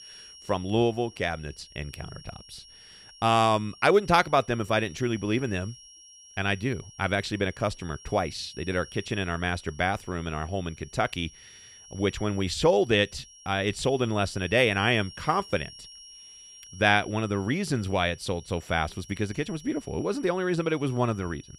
From Louisville cabinets and countertops. Um, I wouldn't talk about them if I didn't truly believe in them, and I do. I've actually been a customer twice. They did our kitchen and our master bathroom in our home in Kentucky, which when we sold it, uh, it sold in less than a day, and I am confident that one of the reasons why it sold so fast was because the kitchen was beautiful. It wasn't the only reason but it was one of the